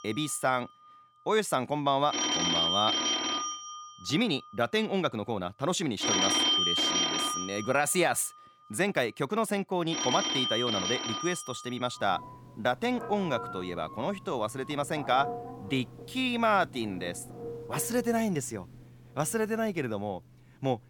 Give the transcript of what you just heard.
エビさんおよしさんこんばんはこんばんは地味にラテン音楽のコーナー楽しみにしております嬉しいですねグラシアス前回曲の選考に困っていたようなのでリクエストしてみましたラテン音楽といえばこの人を忘れていませんかリッキーマーティンです忘れてないんですよ忘れてないけれどももう